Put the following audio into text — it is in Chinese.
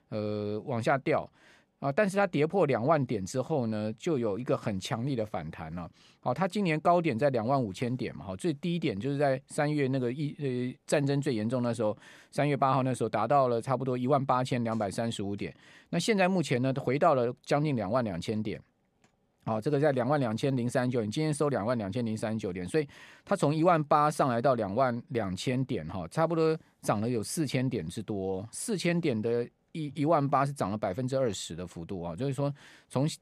呃往下掉。啊！但是它跌破两万点之后呢，就有一个很强力的反弹了、啊。好，它今年高点在两万五千点嘛？好，最低点就是在三月那个一呃战争最严重那时候，三月八号那时候达到了差不多一万八千两百三十五点。那现在目前呢，回到了将近两万两千点。好，这个在两万两千零三九点，今天收两万两千零三九点。所以它从一万八上来到两万两千点，哈，差不多涨了有四千点之多，四千点的。一一万八是涨了百分之二十的幅度啊、哦，就是说从